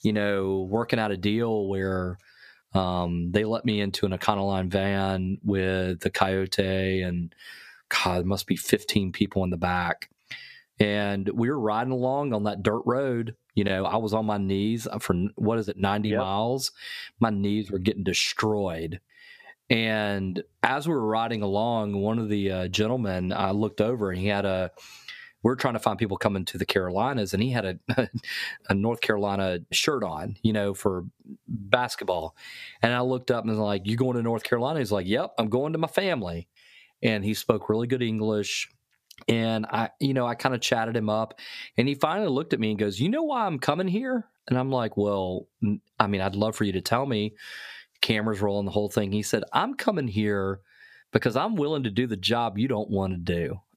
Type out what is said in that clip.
you know, working out a deal where um, they let me into an Econoline van with the coyote, and God, it must be fifteen people in the back. And we were riding along on that dirt road. You know, I was on my knees for what is it, ninety yep. miles my knees were getting destroyed and as we were riding along one of the uh, gentlemen i looked over and he had a we we're trying to find people coming to the carolinas and he had a, a, a north carolina shirt on you know for basketball and i looked up and I was like you going to north carolina he's like yep i'm going to my family and he spoke really good english and i you know i kind of chatted him up and he finally looked at me and goes you know why i'm coming here And I'm like, well, I mean, I'd love for you to tell me. Camera's rolling the whole thing. He said, I'm coming here because I'm willing to do the job you don't want to do.